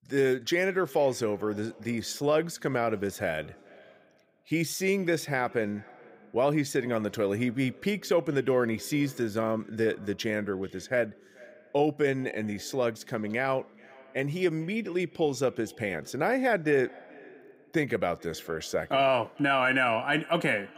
The janitor falls over. The, the slugs come out of his head. He's seeing this happen. While he's sitting on the toilet, he, he peeks open the door and he sees the zom um, the the chander with his head open and these slugs coming out, and he immediately pulls up his pants. And I had to think about this for a second. Oh, no, I know. I okay.